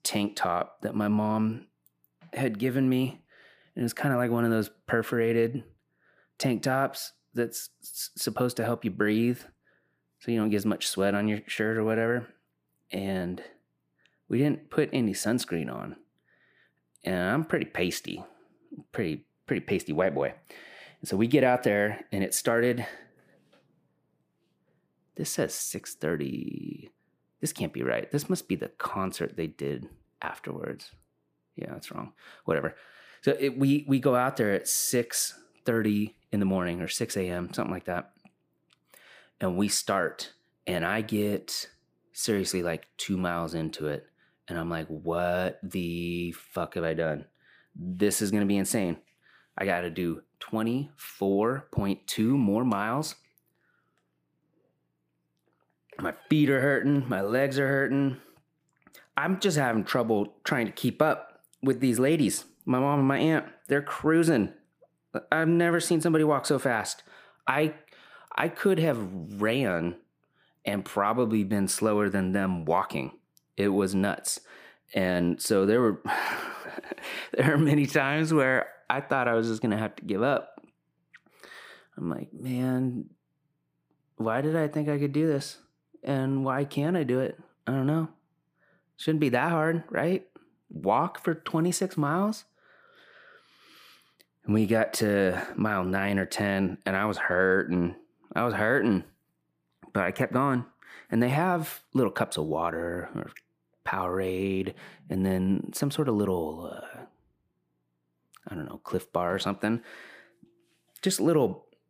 tank top that my mom had given me. And it's kind of like one of those perforated tank tops that's supposed to help you breathe so you don't get as much sweat on your shirt or whatever. And we didn't put any sunscreen on. And I'm pretty pasty, pretty, pretty pasty white boy so we get out there and it started this says 6.30 this can't be right this must be the concert they did afterwards yeah that's wrong whatever so it, we we go out there at 6.30 in the morning or 6 a.m something like that and we start and i get seriously like two miles into it and i'm like what the fuck have i done this is gonna be insane i gotta do 24.2 more miles. My feet are hurting, my legs are hurting. I'm just having trouble trying to keep up with these ladies. My mom and my aunt. They're cruising. I've never seen somebody walk so fast. I I could have ran and probably been slower than them walking. It was nuts. And so there were there are many times where I thought I was just going to have to give up. I'm like, man, why did I think I could do this? And why can't I do it? I don't know. Shouldn't be that hard, right? Walk for 26 miles. And we got to mile 9 or 10 and I was hurt and I was hurting, but I kept going. And they have little cups of water or Powerade and then some sort of little uh, I don't know, cliff bar or something. Just little